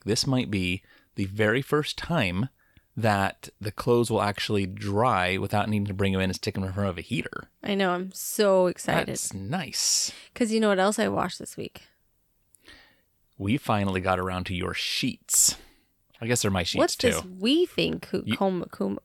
this might be the very first time that the clothes will actually dry without needing to bring them in and stick them in front of a heater. I know, I'm so excited! That's nice because you know what else I washed this week. We finally got around to your sheets. I guess they're my sheets what's too. We think,